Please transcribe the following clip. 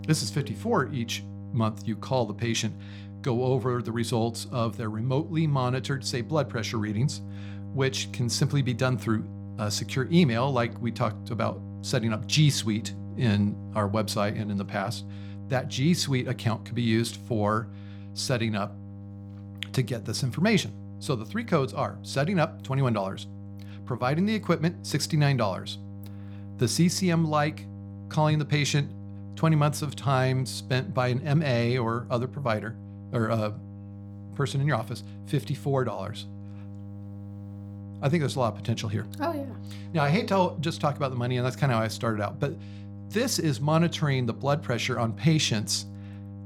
This is $54 each. Month you call the patient, go over the results of their remotely monitored, say, blood pressure readings, which can simply be done through a secure email, like we talked about setting up G Suite in our website and in the past. That G Suite account could be used for setting up to get this information. So the three codes are setting up $21, providing the equipment $69, the CCM like calling the patient. 20 months of time spent by an MA or other provider or a person in your office, $54. I think there's a lot of potential here. Oh, yeah. Now, I hate to just talk about the money, and that's kind of how I started out, but this is monitoring the blood pressure on patients